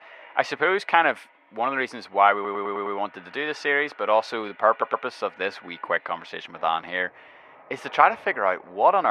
I suppose, kind of, one of the reasons why we wanted to do this series, but also the purpose of this wee quick conversation with Ann here, is to try to figure out what on